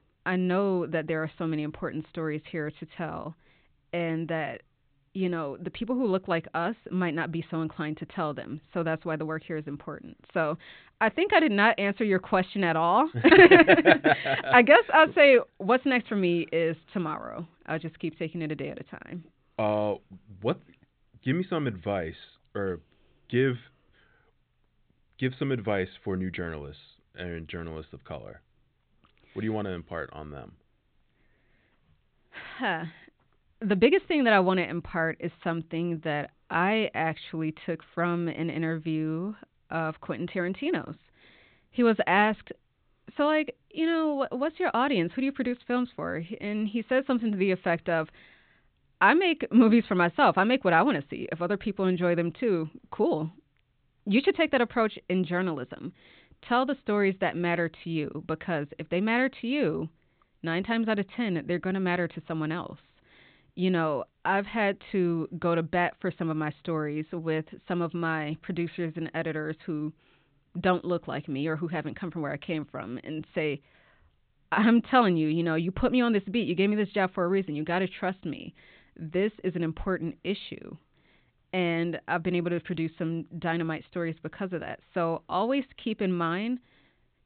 I know that there are so many important stories here to tell and that you know the people who look like us might not be so inclined to tell them. So that's why the work here is important. So I think I did not answer your question at all. I guess I'll say what's next for me is tomorrow. I'll just keep taking it a day at a time. Uh what give me some advice or give give some advice for new journalists and journalists of color what do you want to impart on them huh. the biggest thing that i want to impart is something that i actually took from an interview of quentin tarantinos he was asked so like you know what's your audience who do you produce films for and he says something to the effect of I make movies for myself. I make what I want to see. If other people enjoy them too, cool. You should take that approach in journalism. Tell the stories that matter to you because if they matter to you, nine times out of 10, they're going to matter to someone else. You know, I've had to go to bat for some of my stories with some of my producers and editors who don't look like me or who haven't come from where I came from and say, I'm telling you, you know, you put me on this beat, you gave me this job for a reason, you got to trust me. This is an important issue, and I've been able to produce some dynamite stories because of that. So, always keep in mind